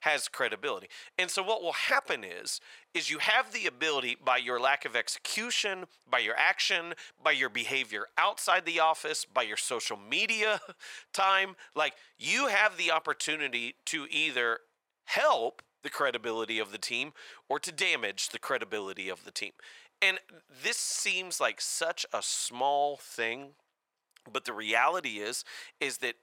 has credibility and so what will happen is is you have the ability by your lack of execution by your action by your behavior outside the office by your social media time like you have the opportunity to either help the credibility of the team or to damage the credibility of the team and this seems like such a small thing but the reality is is that